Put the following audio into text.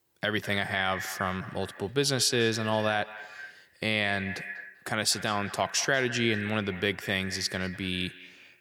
everything I have from multiple businesses and all that and kind of sit down and talk strategy. And one of the big things is going to be